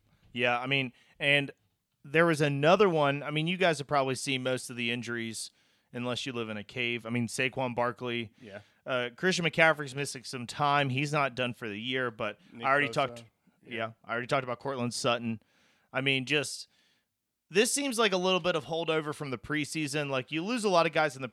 yeah i mean and there was another one i mean you guys have probably seen most of the injuries Unless you live in a cave. I mean Saquon Barkley. Yeah. Uh, Christian McCaffrey's missing some time. He's not done for the year, but Nico's I already talked yeah. yeah. I already talked about Cortland Sutton. I mean, just this seems like a little bit of holdover from the preseason. Like you lose a lot of guys in the